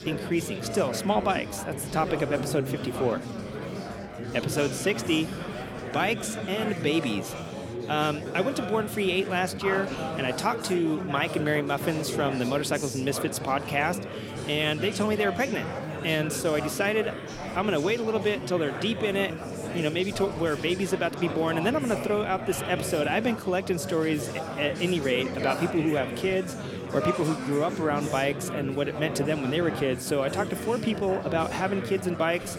increasing. Still, small bikes. That's the topic of episode 54. Episode 60 bikes and babies. Um, I went to Born Free 8 last year and I talked to Mike and Mary Muffins from the Motorcycles and Misfits podcast, and they told me they were pregnant. And so I decided I'm going to wait a little bit till they're deep in it you know maybe to where baby's about to be born and then i'm gonna throw out this episode i've been collecting stories at any rate about people who have kids or people who grew up around bikes and what it meant to them when they were kids so i talked to four people about having kids and bikes